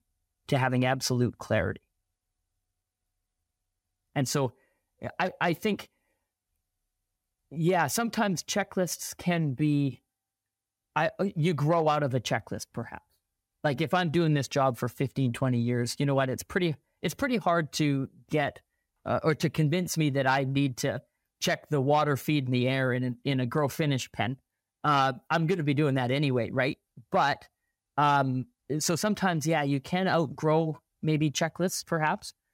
to having absolute clarity. And so I, I think yeah sometimes checklists can be I you grow out of a checklist perhaps like if i'm doing this job for 15 20 years you know what it's pretty it's pretty hard to get uh, or to convince me that i need to check the water feed in the air in a, in a grow finish pen uh, i'm gonna be doing that anyway right but um, so sometimes yeah you can outgrow maybe checklists perhaps